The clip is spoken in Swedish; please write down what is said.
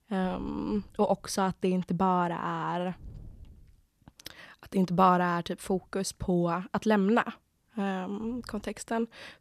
och också att det inte bara är Att det inte bara är typ, fokus på att lämna um, kontexten.